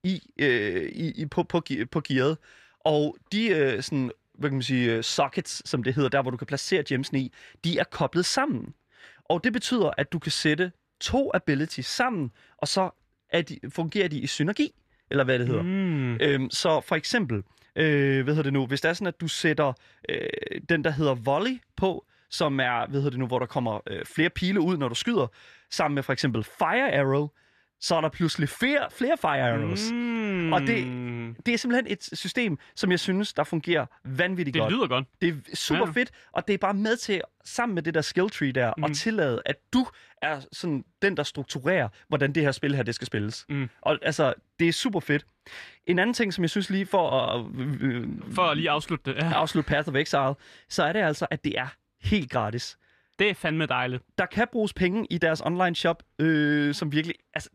i, øh, i, i, på, på, på gearet, og de øh, sådan hvad kan man sige, sockets, som det hedder, der, hvor du kan placere gemsene i, de er koblet sammen. Og det betyder, at du kan sætte to abilities sammen, og så er de, fungerer de i synergi. Eller hvad det hedder. Mm. Øhm, så for eksempel... Hvad øh, hedder det nu? Hvis det er sådan, at du sætter øh, den, der hedder volley på, som er, hvad hedder det nu, hvor der kommer øh, flere pile ud, når du skyder, sammen med for eksempel fire arrow, så er der pludselig flere, flere fire arrows. Mm. Og det... Det er simpelthen et system, som jeg synes, der fungerer vanvittigt godt. Det lyder godt. godt. Det er super ja, ja. fedt, og det er bare med til, sammen med det der skill tree der, og mm. tillade, at du er sådan den, der strukturerer, hvordan det her spil her, det skal spilles. Mm. Og, altså, det er super fedt. En anden ting, som jeg synes lige for at... Øh, for at lige afslutte det. Ja. Afslutte Path of Exile, så er det altså, at det er helt gratis. Det er fandme dejligt. Der kan bruges penge i deres online-shop, øh, som virkelig... Altså,